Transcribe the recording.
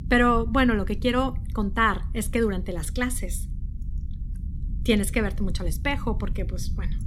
Pero bueno, lo que quiero contar es que durante las clases tienes que verte mucho al espejo porque pues bueno,